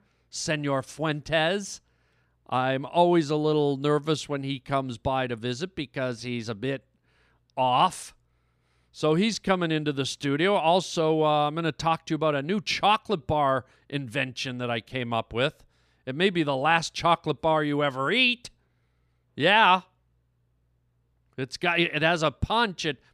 Senor Fuentes. I'm always a little nervous when he comes by to visit because he's a bit off so he's coming into the studio also uh, i'm going to talk to you about a new chocolate bar invention that i came up with it may be the last chocolate bar you ever eat yeah it's got it has a punch it